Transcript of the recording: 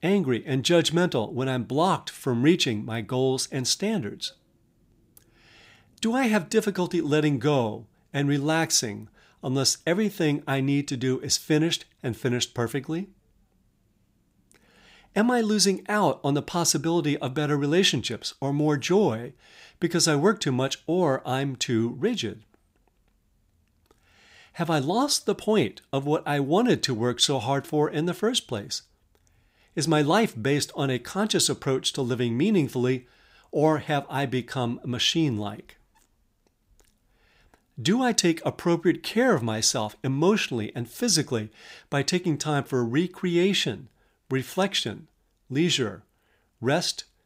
angry, and judgmental when I'm blocked from reaching my goals and standards? Do I have difficulty letting go and relaxing unless everything I need to do is finished and finished perfectly? Am I losing out on the possibility of better relationships or more joy because I work too much or I'm too rigid? Have I lost the point of what I wanted to work so hard for in the first place? Is my life based on a conscious approach to living meaningfully or have I become machine like? Do I take appropriate care of myself emotionally and physically by taking time for recreation? Reflection, leisure, rest,